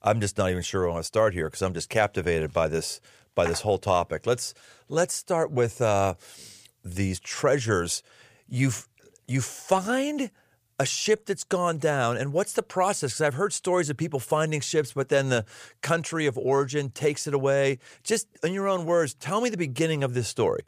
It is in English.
I'm just not even sure where I want to start here because I'm just captivated by this, by this whole topic. Let's, let's start with uh, these treasures. You, f- you find a ship that's gone down and what's the process cuz i've heard stories of people finding ships but then the country of origin takes it away just in your own words tell me the beginning of this story